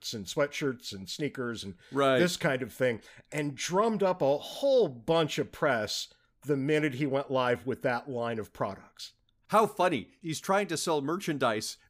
and sweatshirts and sneakers and right. this kind of thing and drummed up a whole bunch of press. The minute he went live with that line of products. How funny. He's trying to sell merchandise.